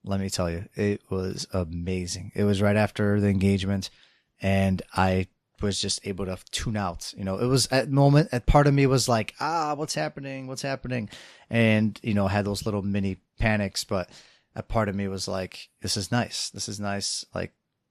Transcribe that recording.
let me tell you it was amazing it was right after the engagement and i was just able to tune out you know it was at the moment at part of me was like ah what's happening what's happening and you know had those little mini panics but a part of me was like this is nice this is nice like